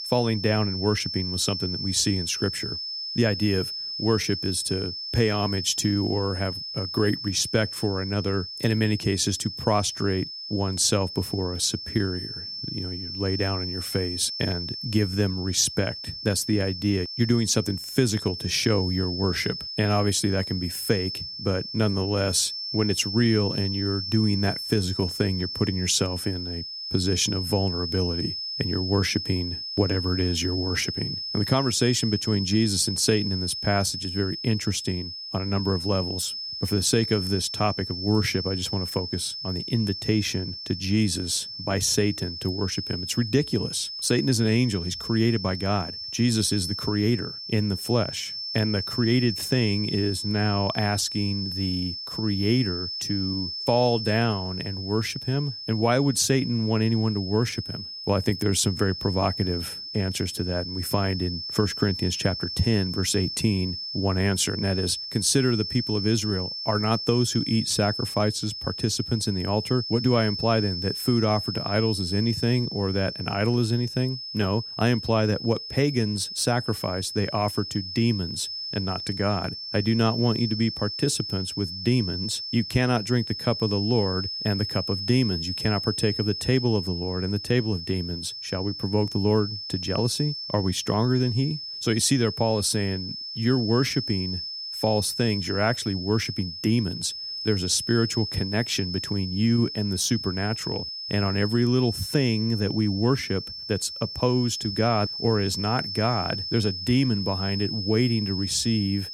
falling down and worshipping was something that we see in scripture the idea of worship is to pay homage to or have a great respect for another and in many cases to prostrate oneself before a superior you know you lay down in your face and give them respect that's the idea you're doing something physical to show your worship and obviously that can be fake but nonetheless when it's real and you're doing that physical thing you're putting yourself in a position of vulnerability and you're worshiping whatever it is you're worshiping. And the conversation between Jesus and Satan in this passage is very interesting on a number of levels. But for the sake of this topic of worship, I just want to focus on the invitation to Jesus by Satan to worship him. It's ridiculous. Satan is an angel, he's created by God. Jesus is the creator in the flesh. And the created thing is now asking the creator to fall down and worship him. And why would Satan want anyone to worship him? Well, i think there's some very provocative answers to that and we find in 1 corinthians chapter 10 verse 18 one answer and that is consider the people of israel are not those who eat sacrifices participants in the altar what do i imply then that food offered to idols is anything or that an idol is anything no i imply that what pagans sacrifice they offer to demons and not to God. I do not want you to be participants with demons. You cannot drink the cup of the Lord and the cup of demons. You cannot partake of the table of the Lord and the table of demons. Shall we provoke the Lord to jealousy? Are we stronger than He? So you see, there Paul is saying, you're worshiping false things. You're actually worshiping demons. There's a spiritual connection between you and the supernatural and on every little thing that we worship that's opposed to God or is not God there's a demon behind it waiting to receive